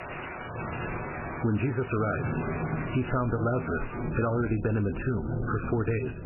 When Jesus arrived, he found that Lazarus had already been in the tomb for four days.